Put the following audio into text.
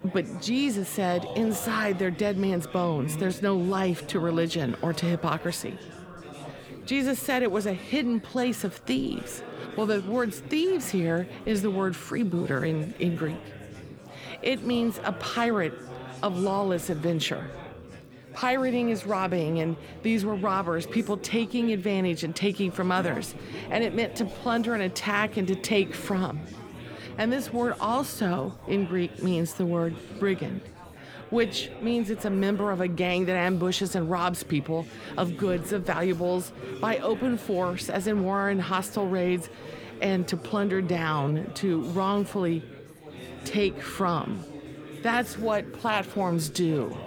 but Jesus said inside their dead man's bones, there's no life to religion or to hypocrisy. Jesus said it was a hidden place of thieves. Well, the words thieves here is the word freebooter in, in Greek, it means a pirate. Of lawless adventure. Pirating is robbing, and these were robbers, people taking advantage and taking from others. And it meant to plunder and attack and to take from. And this word also in Greek means the word brigand, which means it's a member of a gang that ambushes and robs people of goods, of valuables by open force, as in war and hostile raids, and to plunder down, to wrongfully take from. That's what platforms do.